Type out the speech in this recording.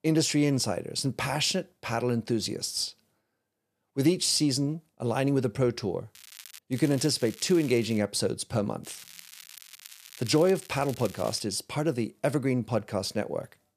industry insiders and passionate paddle enthusiasts. With each season, Aligning with a Pro Tour, you can anticipate two engaging episodes per month. The Joy of Paddle Podcast is part of the Evergreen Podcast Network,